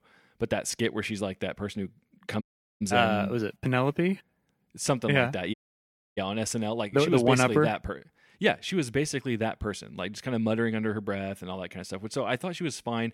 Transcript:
But that skit where she's like that person who comes in, uh, was it Penelope? Something yeah. like that. Yeah, on SNL like the, she the was one basically upper? that per- Yeah, she was basically that person, like just kind of muttering under her breath and all that kind of stuff. So I thought she was fine,